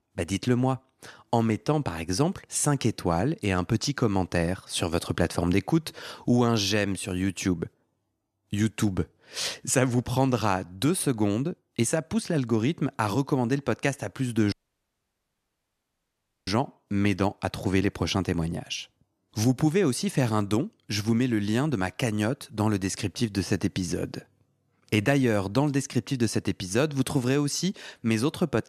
bah dites-le moi. En mettant par exemple 5 étoiles et un petit commentaire sur votre plateforme d'écoute ou un j'aime sur YouTube. YouTube. Ça vous prendra 2 secondes et ça pousse l'algorithme à recommander le podcast à plus de gens, m'aidant à trouver les prochains témoignages. Vous pouvez aussi faire un don. Je vous mets le lien de ma cagnotte dans le descriptif de cet épisode. Et d'ailleurs, dans le descriptif de cet épisode, vous trouverez aussi mes autres